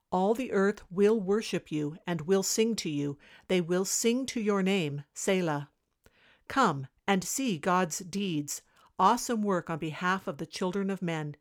All the earth will worship you and will sing to you. They will sing to your name, Selah. Come and see God's deeds, awesome work on behalf of the children of men.